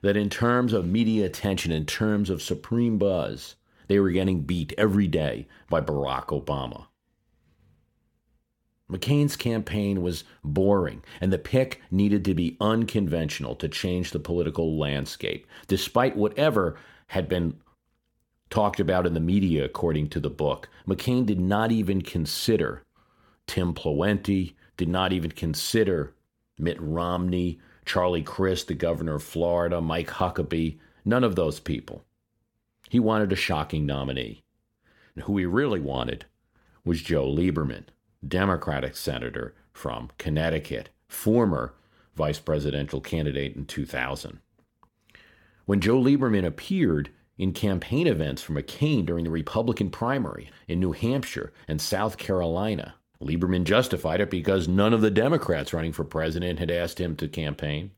that in terms of media attention, in terms of supreme buzz, they were getting beat every day by Barack Obama. McCain's campaign was boring, and the pick needed to be unconventional to change the political landscape. Despite whatever had been talked about in the media, according to the book, McCain did not even consider Tim Pawlenty, did not even consider Mitt Romney, Charlie Crist, the governor of Florida, Mike Huckabee. None of those people. He wanted a shocking nominee, and who he really wanted was Joe Lieberman. Democratic senator from Connecticut, former vice presidential candidate in 2000. When Joe Lieberman appeared in campaign events for McCain during the Republican primary in New Hampshire and South Carolina, Lieberman justified it because none of the Democrats running for president had asked him to campaign.